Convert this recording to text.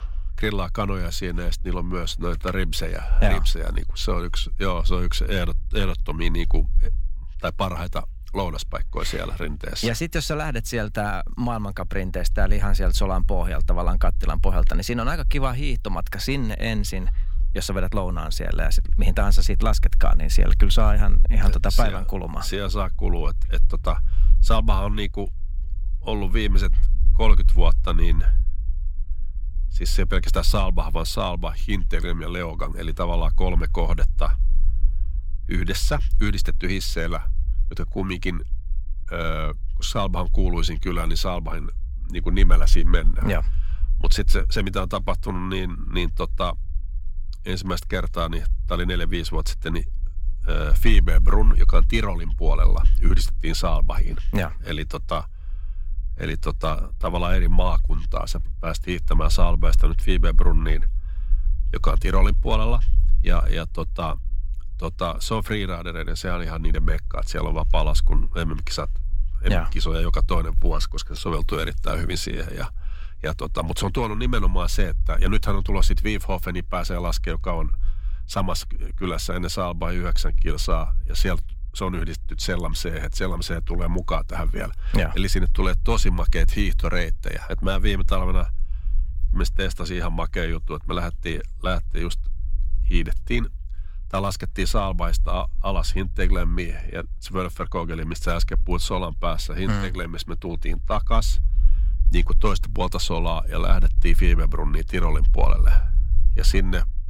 grillaa kanoja siinä ja niillä on myös noita ribsejä. ribsejä niin se on yksi, joo, se on yksi ehdot, ehdottomia niin kun, tai parhaita, lounaspaikkoja siellä rinteessä. Ja sitten jos sä lähdet sieltä maailmankaprinteestä ja lihan sieltä solan pohjalta, tavallaan kattilan pohjalta, niin siinä on aika kiva hiihtomatka sinne ensin, jos sä vedät lounaan siellä ja sit, mihin tahansa siitä lasketkaan, niin siellä kyllä saa ihan, ihan et tota siellä, päivän kulumaa. Siellä saa kulua, että et tota, Salba on niinku ollut viimeiset 30 vuotta, niin siis se pelkästään Salbah, vaan Salma, Hinterim ja Leogang, eli tavallaan kolme kohdetta yhdessä, yhdistetty hisseillä, jota kumminkin kun Salbahan kuuluisin kyllä, niin Salbahin niin nimellä siinä mennään. Mutta sitten se, se, mitä on tapahtunut, niin, niin tota, ensimmäistä kertaa, niin tämä oli neljä viisi vuotta sitten, niin äh, joka on Tirolin puolella, yhdistettiin Salbahiin. Eli, tota, eli tota, tavallaan eri maakuntaa. Se päästi hiihtämään Salbaista nyt Fibe joka on Tirolin puolella. Ja, ja tota, Tota, se on free se on ihan niiden mekka, että siellä on vain palas, kun mm kisoja joka toinen vuosi, koska se soveltuu erittäin hyvin siihen, ja, ja tota, mutta se on tuonut nimenomaan se, että, ja nythän on tullut sitten Wiefhofen, pääsee laske, joka on samassa kylässä ennen Saalbaa 9 kilsaa, ja siellä se on yhdistetty Sellamseen, että Sellamseen tulee mukaan tähän vielä. Ja. Eli sinne tulee tosi makeet hiihtoreittejä. Et mä viime talvena mä testasin ihan makea juttu, että me lähdettiin, lähdettiin just hiidettiin Tämä laskettiin saalbaista alas Hinteglemmiin ja Zwerfer Kogeli, mistä äsken puut solan päässä. Hinteglemmiin me tultiin takas, niin toista puolta solaa ja lähdettiin Fiebebrunnia Tirolin puolelle. Ja sinne